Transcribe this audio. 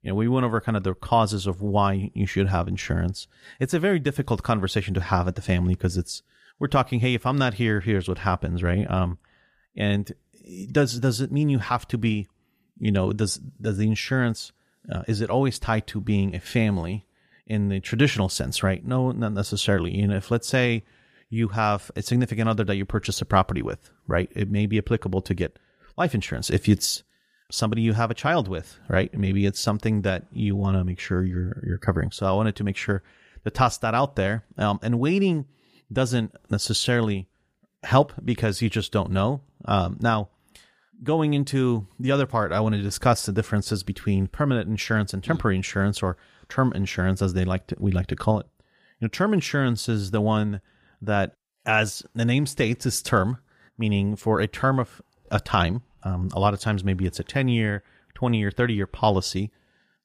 you know, we went over kind of the causes of why you should have insurance. It's a very difficult conversation to have at the family because it's we're talking hey if I'm not here here's what happens, right? Um and does does it mean you have to be, you know, does does the insurance uh, is it always tied to being a family in the traditional sense, right? No, not necessarily. You know, if let's say you have a significant other that you purchase a property with, right? It may be applicable to get life insurance if it's Somebody you have a child with, right? Maybe it's something that you want to make sure you're you're covering. So I wanted to make sure to toss that out there. Um, and waiting doesn't necessarily help because you just don't know. Um, now, going into the other part, I want to discuss the differences between permanent insurance and temporary mm-hmm. insurance, or term insurance, as they like to, we like to call it. You know, term insurance is the one that, as the name states, is term, meaning for a term of a time. Um, a lot of times maybe it's a 10-year, 20-year, 30-year policy.